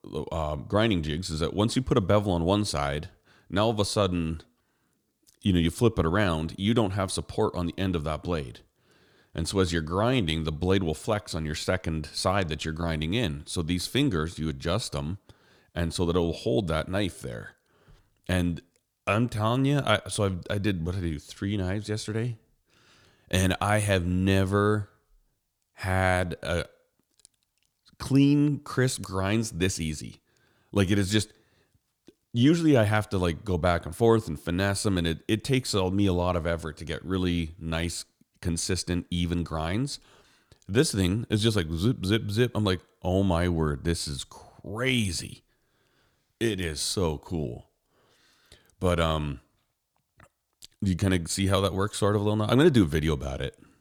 uh, grinding jigs is that once you put a bevel on one side now all of a sudden you know you flip it around you don't have support on the end of that blade and so as you're grinding the blade will flex on your second side that you're grinding in so these fingers you adjust them and so that it will hold that knife there, and I'm telling you, I, so I've, I did what did I do three knives yesterday, and I have never had a clean, crisp grinds this easy. Like it is just usually I have to like go back and forth and finesse them, and it it takes me a lot of effort to get really nice, consistent, even grinds. This thing is just like zip, zip, zip. I'm like, oh my word, this is crazy. It is so cool. But um you kind of see how that works sort of a little now? I'm going to do a video about it.